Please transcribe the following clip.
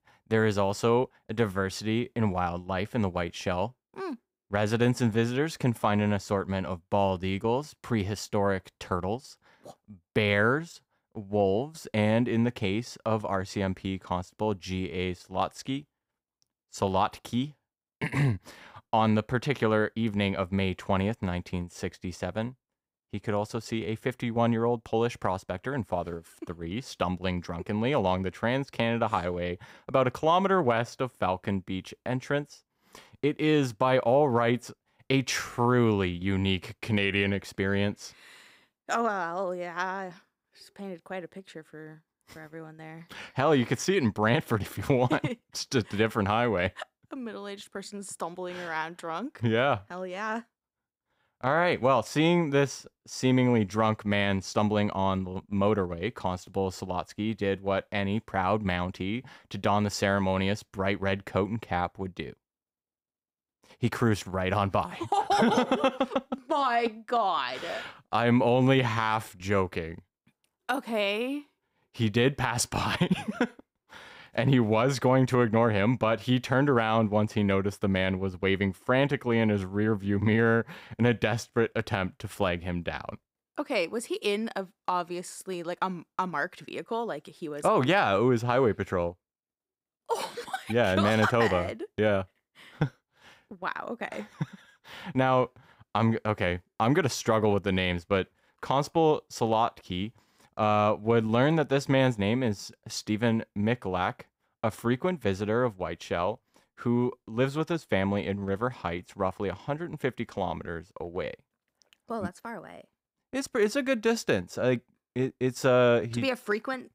there is also a diversity in wildlife in the white shell. Mm. Residents and visitors can find an assortment of bald eagles, prehistoric turtles, bears. Wolves and in the case of RCMP Constable G. A. Slotsky Solotki. On the particular evening of May twentieth, nineteen sixty-seven, he could also see a fifty-one-year-old Polish prospector and father of three stumbling drunkenly along the Trans-Canada Highway, about a kilometer west of Falcon Beach entrance. It is, by all rights, a truly unique Canadian experience. Oh well yeah. Just painted quite a picture for, for everyone there hell you could see it in brantford if you want just a different highway a middle-aged person stumbling around drunk yeah hell yeah all right well seeing this seemingly drunk man stumbling on the motorway constable Solotsky did what any proud mountie to don the ceremonious bright red coat and cap would do he cruised right on by oh, my god i'm only half joking Okay. He did pass by. and he was going to ignore him, but he turned around once he noticed the man was waving frantically in his rearview mirror in a desperate attempt to flag him down. Okay, was he in of obviously like a, a marked vehicle like he was Oh yeah, the- it was highway patrol. Oh my. Yeah, God. Yeah, in Manitoba. Yeah. wow, okay. now, I'm okay, I'm going to struggle with the names, but Constable Salatki. Uh, would learn that this man's name is Stephen McLack, a frequent visitor of Whiteshell who lives with his family in River Heights roughly 150 kilometers away Well that's far away It's, it's a good distance like, it, it's uh, he, To be a frequent